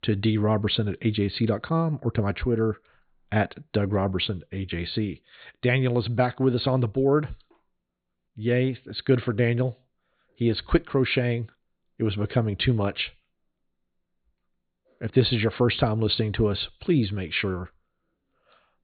to droberson at ajc.com or to my twitter at doug robertson ajc daniel is back with us on the board yay it's good for daniel he has quit crocheting it was becoming too much if this is your first time listening to us please make sure